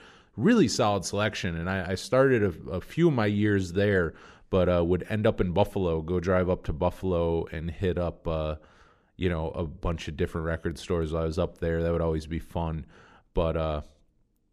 really solid selection. And I, I started a, a few of my years there, but, uh, would end up in Buffalo, go drive up to Buffalo and hit up, uh, you know, a bunch of different record stores. While I was up there. That would always be fun. But, uh,